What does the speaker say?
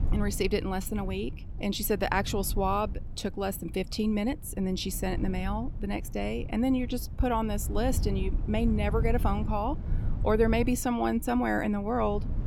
and received it in less than a week. And she said the actual swab took less than 15 minutes. And then she sent it in the mail the next day. And then you're just put on this list and you may never get a phone call or there may be someone somewhere in the world